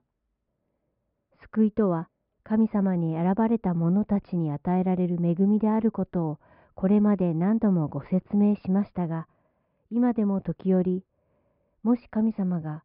。救いとは、神様に選ばれた者たちに与えられる恵みであることをこれまで何度もご説明しましたが今でも時折もし神様が